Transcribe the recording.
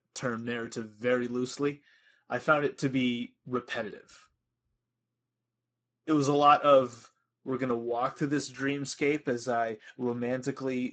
term narrative very loosely, I found it to be repetitive. It was a lot of we're gonna walk through this dreamscape as I romantically